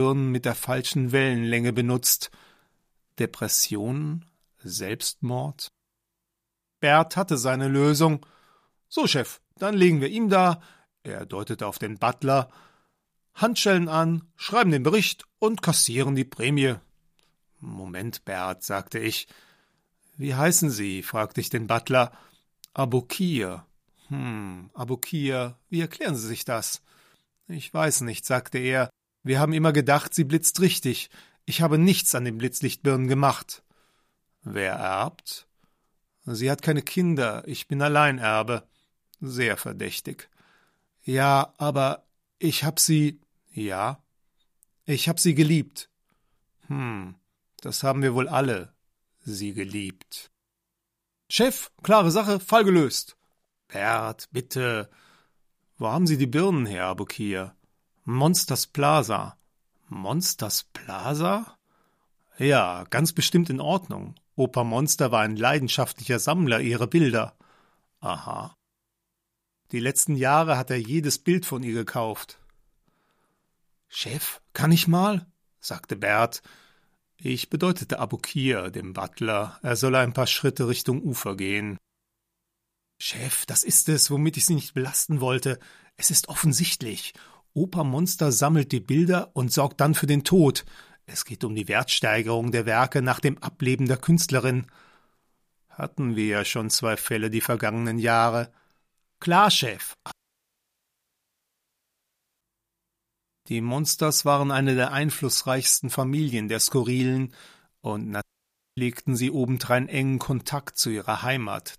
mit der falschen Wellenlänge benutzt? Depression, Selbstmord. Bert hatte seine Lösung. So, Chef, dann legen wir ihm da. Er deutete auf den Butler. Handschellen an, schreiben den Bericht und kassieren die Prämie. Moment, Bert, sagte ich. Wie heißen Sie? Fragte ich den Butler. Abukir. Hm, Abukir. Wie erklären Sie sich das? Ich weiß nicht, sagte er. Wir haben immer gedacht, sie blitzt richtig. Ich habe nichts an den Blitzlichtbirnen gemacht. Wer erbt? Sie hat keine Kinder. Ich bin Alleinerbe. Sehr verdächtig. Ja, aber ich hab sie. Ja? Ich hab sie geliebt. Hm, das haben wir wohl alle. Sie geliebt. Chef, klare Sache. Fall gelöst. Bert, bitte. Wo haben Sie die Birnen, Herr Abukir? Monsters Plaza. Monsters Plaza? Ja, ganz bestimmt in Ordnung. Opa Monster war ein leidenschaftlicher Sammler Ihrer Bilder. Aha. Die letzten Jahre hat er jedes Bild von ihr gekauft. Chef, kann ich mal? Sagte Bert. Ich bedeutete Abukir, dem Butler, er solle ein paar Schritte Richtung Ufer gehen. »Chef, das ist es, womit ich Sie nicht belasten wollte. Es ist offensichtlich. Opa Monster sammelt die Bilder und sorgt dann für den Tod. Es geht um die Wertsteigerung der Werke nach dem Ableben der Künstlerin.« »Hatten wir ja schon zwei Fälle die vergangenen Jahre.« »Klar, Chef, aber »Die Monsters waren eine der einflussreichsten Familien der Skurrilen.« und natürlich pflegten sie obendrein engen kontakt zu ihrer heimat